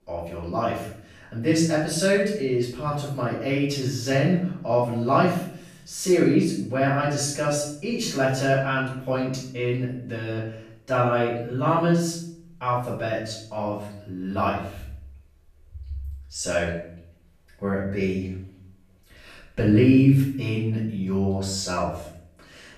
of your life. And this episode is part of my A to Zen of Life series where I discuss each letter and point in the Dalai Lama's Alphabet of Life. So, where at B? believe in yourself